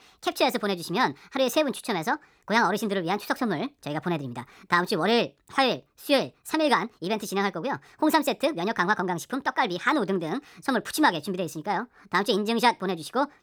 캡처해서 보내주시면 하루에 세분 추첨해서. 고향 어르신들을 위한 추석 선물 저희가 보내 드립니다. 다음 주 월요일, 화요일, 수요일 3일간 이벤트 진행할 거고요. 홍삼 세트, 면역 강화 건강 식품, 떡갈비, 한우 등등 선물 푸짐하게 준비되어 있으니까요. 다음 주 인증샷 보내 주시고